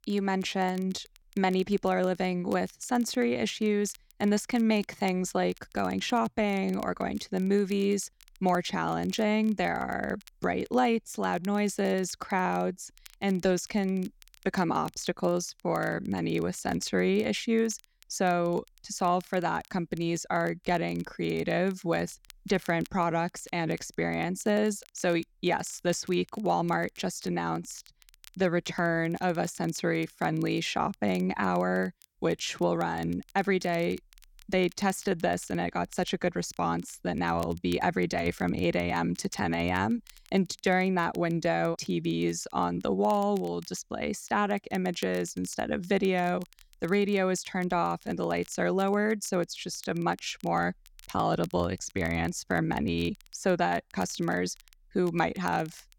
you mentioned, Many people are living with sensory issues, and this can make things like going shopping or going to the movies more challenging. There are bright lights, loud noises, crowds, and those can become obstacles for many with sensory issues. So, to solve for that, companies are getting creative with different products and experiences. So, yes, this week, Walmart just announced. The return of a sensory friendly shopping hour, which will run every day. They tested this and it got such a good response that now it will be every day from 8 a.m. to 10 a.m. And during that window, TVs on the wall will display static images instead of video. The radio is turned off and the lights are lowered. So it's just a much more palatable experience for many so that customers who might have.